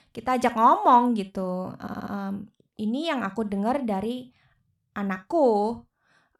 kita ajak ngomong gitu um, ini yang aku dengar dari anakku